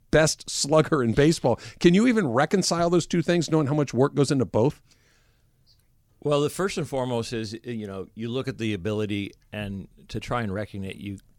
best slugger in baseball, can you even reconcile those two things knowing how much work goes into both? Well, the first and foremost is you know, you look at the ability and to try and recognise you,